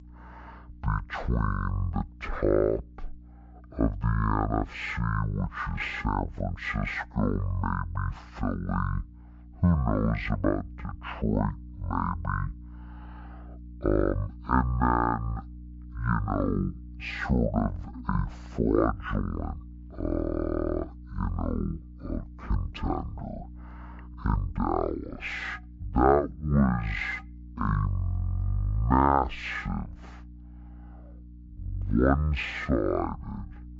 between the top of the NFC, which is San Francisco, maybe Philly, who knows about Detroit, maybe, um, and then you know, sort of a fraudulent, uh, you know, uh, contender in Dallas. That was a massive, one-sided,